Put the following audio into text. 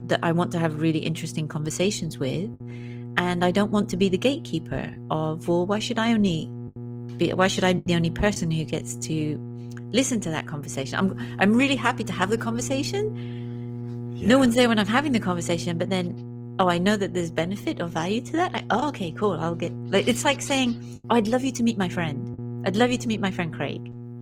that I want to have really interesting conversations with. And I don't want to be the gatekeeper of, well, why should I only be, why should I be the only person who gets to listen to that conversation? I'm, I'm really happy to have the conversation. Yeah. No one's there when I'm having the conversation, but then, Oh, I know that there's benefit or value to that. I, oh, okay, cool. I'll get Like it's like saying, oh, "I'd love you to meet my friend." I'd love you to meet my friend Craig. Hmm.